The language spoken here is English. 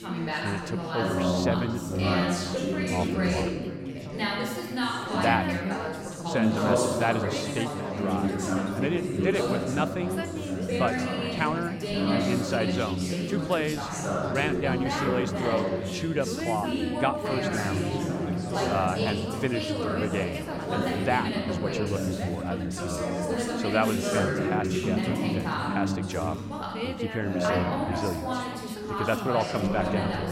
And it took over seven minutes off the clock. That sends a message. That is a statement drive. And they did, did it with nothing but counter and inside zone. Two plays, ran it down UCLA's throat, chewed up clock, got first downs, uh, and finished the game. And that is what you're looking for out of your team. So that was a fantastic effort, fantastic job. And you keep hearing me say resilience. Because that's what it all comes back down to